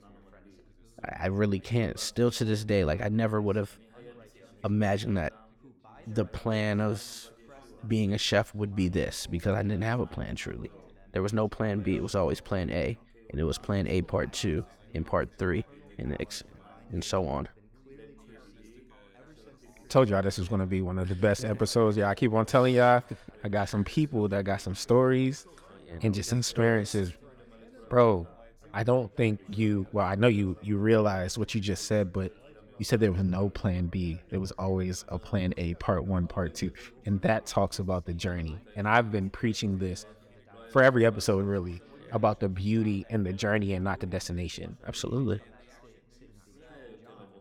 I really can't. Still to this day, like, I never would have. Imagine that the plan of being a chef would be this because I didn't have a plan. Truly, there was no plan B. It was always Plan A, and it was Plan A part two and part three and X, and so on. Told y'all this is going to be one of the best episodes. Yeah, I keep on telling y'all I got some people that got some stories oh, yeah, no, and just experiences, stories. bro. I don't think you. Well, I know you. You realize what you just said, but. You said there was no plan B. There was always a plan A. Part one, part two, and that talks about the journey. And I've been preaching this for every episode, really, yeah. about the beauty and the journey, and not the destination. Absolutely.